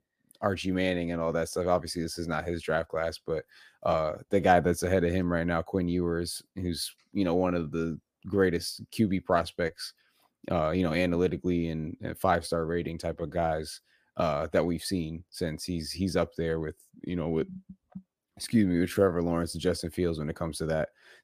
Archie Manning and all that stuff. Obviously this is not his draft class, but uh the guy that's ahead of him right now, Quinn Ewers, who's you know, one of the greatest QB prospects uh you know analytically and, and five-star rating type of guys uh that we've seen since he's he's up there with you know with excuse me with trevor lawrence and justin fields when it comes to that